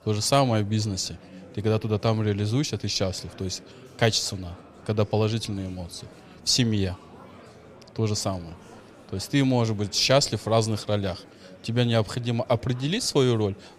То же самое в бизнесе. Ты когда туда там реализуешься, а ты счастлив. То есть качественно, когда положительные эмоции. В семье то же самое. То есть ты можешь быть счастлив в разных ролях. Тебе необходимо определить свою роль